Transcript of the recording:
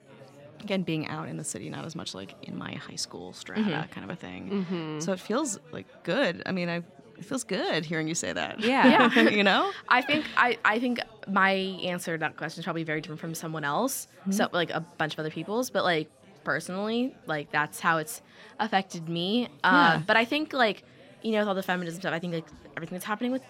again being out in the city not as much like in my high school strata mm-hmm. kind of a thing mm-hmm. so it feels like good i mean i it feels good hearing you say that. Yeah, you know, I think I I think my answer to that question is probably very different from someone else, mm-hmm. so like a bunch of other people's. But like personally, like that's how it's affected me. Uh, yeah. But I think like you know with all the feminism stuff, I think like everything that's happening with